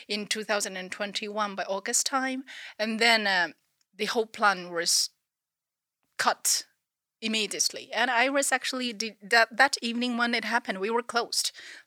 in 2021 by august time and then uh, the whole plan was cut immediately and i was actually de- that that evening when it happened we were closed